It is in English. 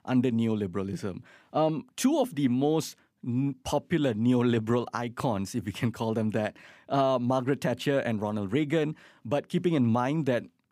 under neoliberalism um, two of the most popular neoliberal icons if we can call them that uh, margaret thatcher and ronald reagan but keeping in mind that